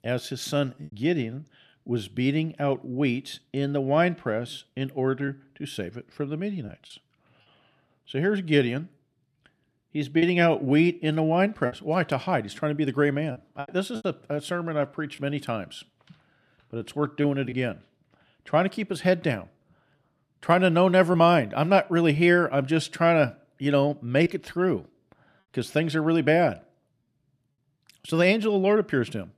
as his son Gideon was beating out wheat in the winepress in order to save it from the Midianites. So here's Gideon. He's beating out wheat in the winepress. Why? To hide. He's trying to be the gray man. I, this is a, a sermon I've preached many times, but it's worth doing it again. Trying to keep his head down trying to know never mind i'm not really here i'm just trying to you know make it through cuz things are really bad so the angel of the lord appears to him